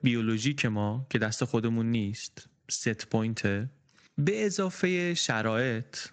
بیولوژیک ما که دست خودمون نیست ست به اضافه شرایط